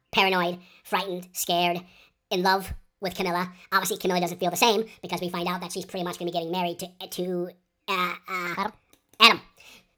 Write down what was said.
paranoid, frightened, scared, in love with Camilla. Obviously, Camilla doesn't feel the same because we find out that she's pretty much gonna be getting married to uh, to uh, uh, Adam, Adam,